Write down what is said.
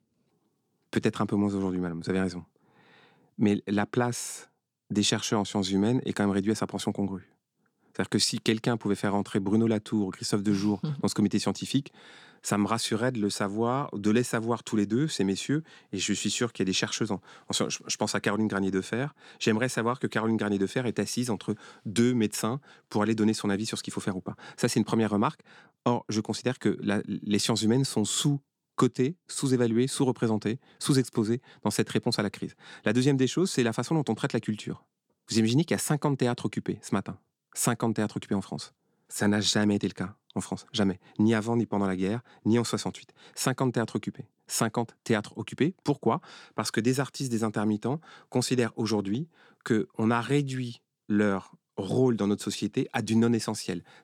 Peut-être un peu moins aujourd'hui Madame, vous avez raison. Mais la place des chercheurs en sciences humaines est quand même réduite à sa pension congrue. C'est-à-dire que si quelqu'un pouvait faire entrer Bruno Latour, Christophe Dejour dans ce comité scientifique, ça me rassurait de le savoir, de les savoir tous les deux, ces messieurs. Et je suis sûr qu'il y a des chercheuses. En... je pense à Caroline Granier de Fer. J'aimerais savoir que Caroline Granier de Fer est assise entre deux médecins pour aller donner son avis sur ce qu'il faut faire ou pas. Ça, c'est une première remarque. Or, je considère que la, les sciences humaines sont sous Côté, sous-évalué, sous-représenté, sous-exposé dans cette réponse à la crise. La deuxième des choses, c'est la façon dont on prête la culture. Vous imaginez qu'il y a 50 théâtres occupés ce matin 50 théâtres occupés en France. Ça n'a jamais été le cas en France, jamais. Ni avant, ni pendant la guerre, ni en 68. 50 théâtres occupés. 50 théâtres occupés. Pourquoi Parce que des artistes, des intermittents considèrent aujourd'hui qu'on a réduit leur rôle dans notre société à du non-essentiel.